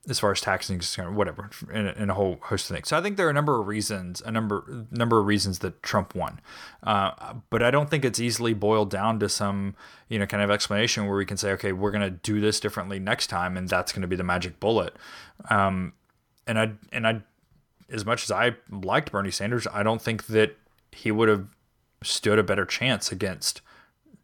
as far as taxing is concerned whatever and a whole host of things so i think there are a number of reasons a number, number of reasons that trump won uh, but i don't think it's easily boiled down to some you know kind of explanation where we can say okay we're going to do this differently next time and that's going to be the magic bullet um, and i and i as much as i liked bernie sanders i don't think that he would have stood a better chance against